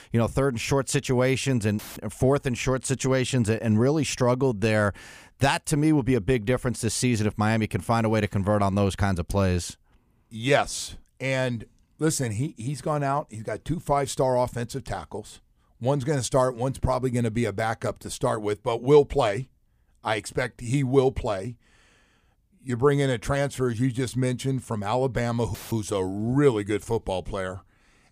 you know third and short situations and fourth and short situations and, and really struggle. There. That to me will be a big difference this season if Miami can find a way to convert on those kinds of plays. Yes. And listen, he, he's gone out. He's got two five star offensive tackles. One's going to start. One's probably going to be a backup to start with, but will play. I expect he will play. You bring in a transfer, as you just mentioned, from Alabama, who's a really good football player.